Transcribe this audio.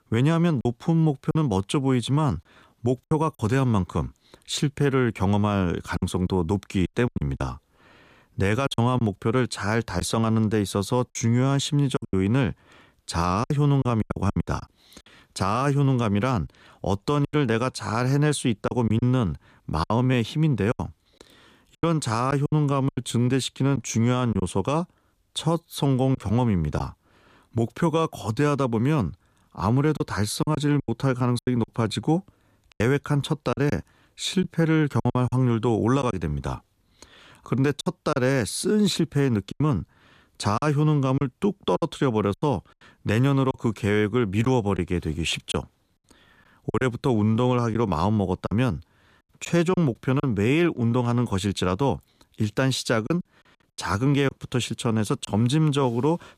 왜냐하면 높은 목표는 멋져 보이지만 목표가 거대한 만큼 실패를 경험할 가능성도 높기 때문입니다. 내가 정한 목표를 잘 달성하는 데 있어서 중요한 심리적 요인을 자아효능감이라고 합니다. 자아효능감이란 어떤 일을 내가 잘 해낼 수 있다고 믿는 마음의 힘인데요. 이런 자아 효능감을 증대시키는 중요한 요소가 첫 성공 경험입니다. 목표가 거대하다 보면 아무래도 달성하지 못할 가능성이 높아지고 계획한 첫 달에 실패를 경험할 확률도 올라가게 됩니다. 그런데 첫 달에 쓴 실패의 느낌은 자아 효능감을 뚝 떨어뜨려버려서 내년으로 그 계획을 미루어버리게 되기 쉽죠. 올해부터 운동을 하기로 마음먹었다면 최종 목표는 매일 운동하는 것일지라도 일단 시작은 작은 계획부터 실천해서 점진적으로